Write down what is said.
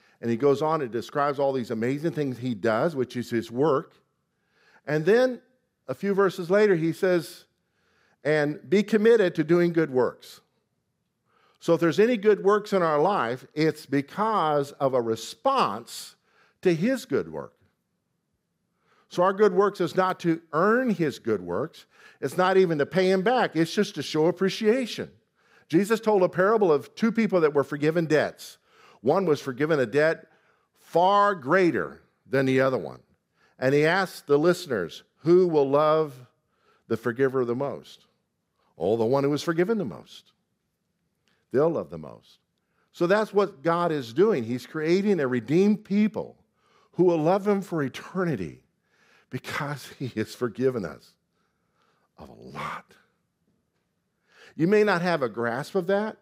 and he goes on and describes all these amazing things he does which is his work and then a few verses later he says and be committed to doing good works so if there's any good works in our life it's because of a response to his good work so, our good works is not to earn his good works. It's not even to pay him back. It's just to show appreciation. Jesus told a parable of two people that were forgiven debts. One was forgiven a debt far greater than the other one. And he asked the listeners, Who will love the forgiver the most? Oh, the one who was forgiven the most. They'll love the most. So, that's what God is doing. He's creating a redeemed people who will love him for eternity. Because he has forgiven us of a lot. You may not have a grasp of that